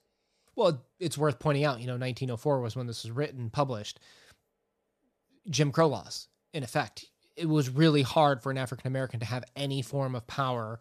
Well, it's worth pointing out, you know, 1904 was when this was written, published. Jim Crow laws. In effect, it was really hard for an African American to have any form of power